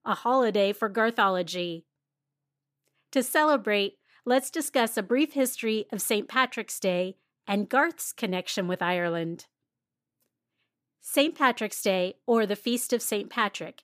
a holiday for Garthology. To celebrate, let's discuss a brief history of St. Patrick's Day and Garth's connection with Ireland. St. Patrick's Day, or the Feast of St. Patrick,